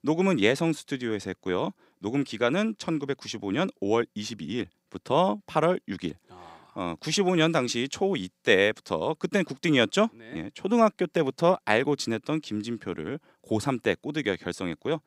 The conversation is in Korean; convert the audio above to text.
녹음은 예성 스튜디오에서 했고요. 녹음 기간은 1995년 5월 22일부터 8월 6일 어, 95년 당시 초2때부터 그때는 국딩이었죠 네. 예, 초등학교 때부터 알고 지냈던 김진표를 고3 때 꼬드겨 결성했고요.